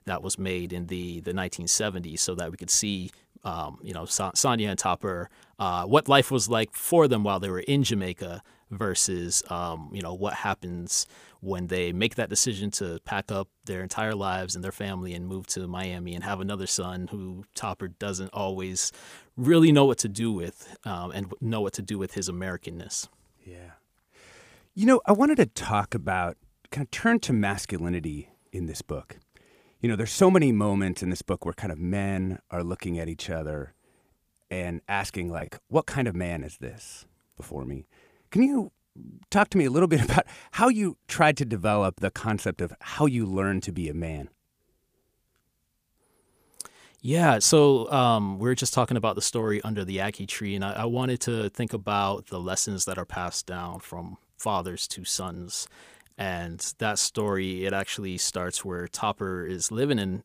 that was made in the, the 1970s, so that we could see, um, you know, so- Sonia and Topper, uh, what life was like for them while they were in Jamaica. Versus, um, you know, what happens when they make that decision to pack up their entire lives and their family and move to Miami and have another son who Topper doesn't always really know what to do with um, and know what to do with his Americanness. Yeah, you know, I wanted to talk about kind of turn to masculinity in this book. You know, there's so many moments in this book where kind of men are looking at each other and asking, like, what kind of man is this before me? can you talk to me a little bit about how you tried to develop the concept of how you learn to be a man yeah so um, we we're just talking about the story under the aki tree and I, I wanted to think about the lessons that are passed down from fathers to sons and that story it actually starts where topper is living in